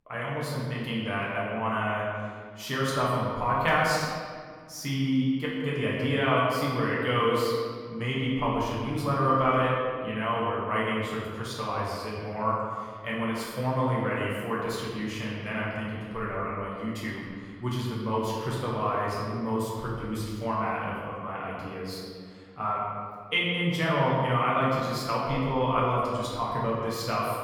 I almost am thinking that I wanna share stuff on the podcast, see, get get the idea out, see where it goes. Maybe publish a newsletter about it, you know, where writing sort of crystallizes it more. And when it's formally ready for distribution, then I'm thinking to put it out on my YouTube, which is the most crystallized and the most produced format of of my ideas. Uh, in In general, you know, I like to just help people. I love to just talk about this stuff,